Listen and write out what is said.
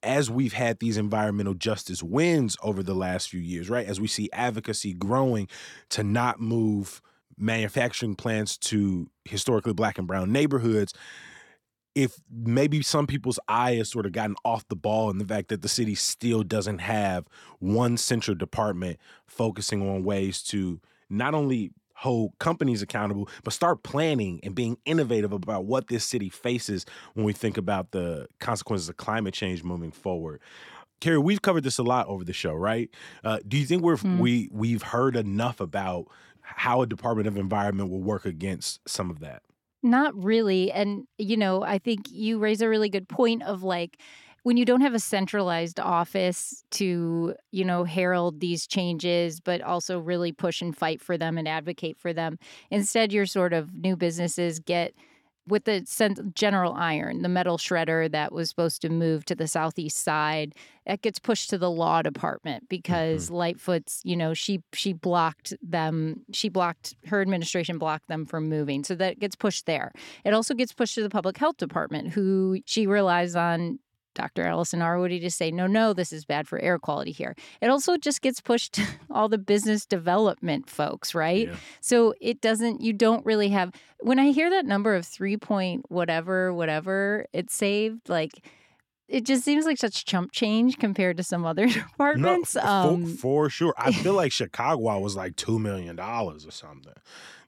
as we've had these environmental justice wins over the last few years, right, as we see advocacy growing to not move manufacturing plants to historically black and brown neighborhoods, if maybe some people's eye has sort of gotten off the ball in the fact that the city still doesn't have one central department focusing on ways to not only Hold companies accountable, but start planning and being innovative about what this city faces when we think about the consequences of climate change moving forward. Carrie, we've covered this a lot over the show, right? Uh, do you think we're, mm-hmm. we, we've heard enough about how a Department of Environment will work against some of that? Not really. And, you know, I think you raise a really good point of like, when you don't have a centralized office to you know herald these changes but also really push and fight for them and advocate for them instead your sort of new businesses get with the general iron the metal shredder that was supposed to move to the southeast side that gets pushed to the law department because mm-hmm. lightfoot's you know she she blocked them she blocked her administration blocked them from moving so that gets pushed there it also gets pushed to the public health department who she relies on dr would he to say no no this is bad for air quality here it also just gets pushed to all the business development folks right yeah. so it doesn't you don't really have when i hear that number of three point whatever whatever it saved like it just seems like such chump change compared to some other departments no, um, for, for sure i feel like chicago was like two million dollars or something